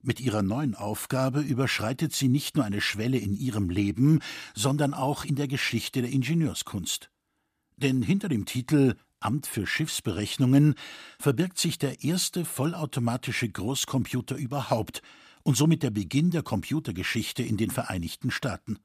mit ihrer neuen Aufgabe überschreitet sie nicht nur eine Schwelle in ihrem Leben, sondern auch in der Geschichte der Ingenieurskunst. Denn hinter dem Titel Amt für Schiffsberechnungen verbirgt sich der erste vollautomatische Großcomputer überhaupt und somit der Beginn der Computergeschichte in den Vereinigten Staaten.